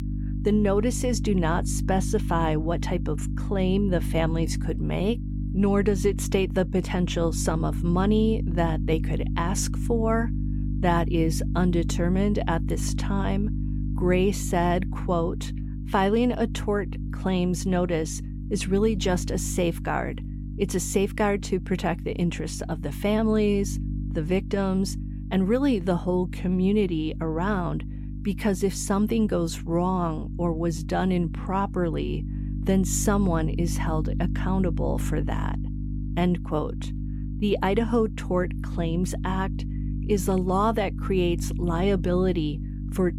The notices do not specify what type of claim the families could make, nor does it state the potential sum of money that they could ask for. That is undetermined at this time. Gray said, quote, Filing a tort claims notice is really just a safeguard. It's a safeguard to protect the interests of the families, the victims, and really the whole community around, because if something goes wrong or was done improperly, then someone is held accountable for that. End quote. The Idaho Tort Claims Act is a law that creates liability for